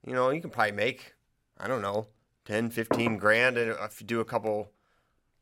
you know you can probably make i don't know 10 15 grand if you do a couple